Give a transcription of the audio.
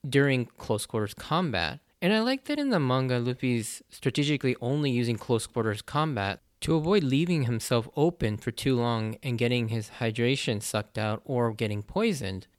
during close quarters combat. And I like that in the manga, Luffy's strategically only using close quarters combat. To avoid leaving himself open for too long and getting his hydration sucked out or getting poisoned,